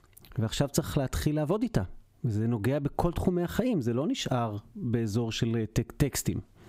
פה אי� זה נוגע בכל תחומי החיים, זה לא נשאר באזור של טק- טקסטים.